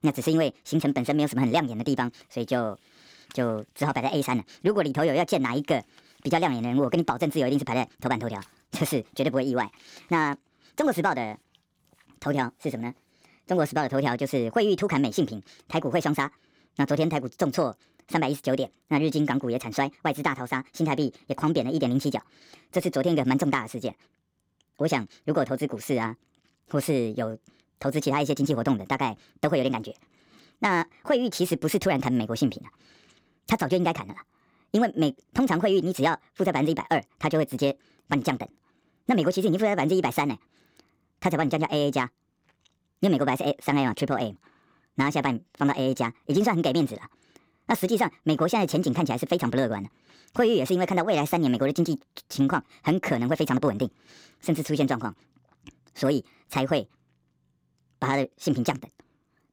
那只是因为行程本身没有什么很亮眼的地方，所以就就只好摆在 A 三了。如果里头有要建哪一个？比较亮眼的人物，我跟你保证，自由一定是排在头版头条，这是绝对不会意外。那《中国时报》的头条是什么呢？《中国时报》的头条就是汇誉、突砍美信平，台股会双杀。那昨天台股重挫三百一十九点，那日经港股也惨衰，外资大逃杀，新台币也狂贬了一点零七角。这是昨天一个蛮重大的事件。我想，如果投资股市啊，或是有投资其他一些经济活动的，大概都会有点感觉。那汇率其实不是突然砍美国性品了、啊、他早就应该砍了了。因为美通常汇率，你只要负债百分之一百二，他就会直接把你降等。那美国其实已经负债百分之一百三呢，他才把你降价 A A 加。因为美国本来是 A 三 A 嘛，Triple A 嘛。拿下半把放到 AA 加，已经算很给面子了。那实际上，美国现在的前景看起来是非常不乐观的。惠誉也是因为看到未来三年美国的经济情况很可能会非常的不稳定，甚至出现状况，所以才会把他的性平降等